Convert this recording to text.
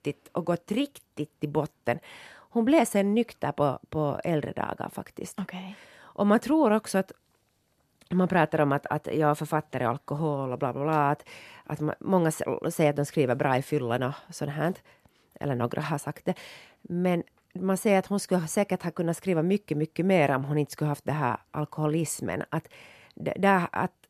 och gått riktigt till botten. Hon blev sen nykter på, på äldre dagar faktiskt. Okay. Och man tror också att man pratar om att, att jag författare alkohol och bla, bla, bla att, att man, Många säger att hon skriver bra i fyllan och sånt här. Eller några har sagt det. Men man säger att hon skulle säkert ha kunnat skriva mycket, mycket mer om hon inte skulle haft den här alkoholismen. Att, där, att,